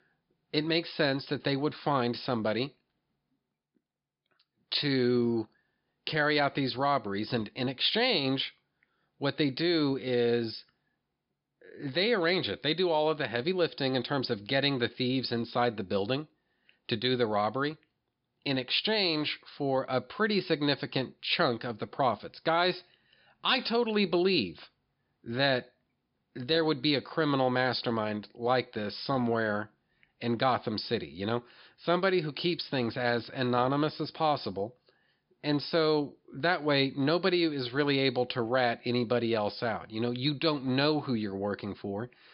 it makes sense that they would find somebody to carry out these robberies, and in exchange, what they do is they arrange it. They do all of the heavy lifting in terms of getting the thieves inside the building to do the robbery in exchange for a pretty significant chunk of the profits. Guys, I totally believe that there would be a criminal mastermind like this somewhere in Gotham City, you know? Somebody who keeps things as anonymous as possible. And so that way nobody is really able to rat anybody else out. You know, you don't know who you're working for,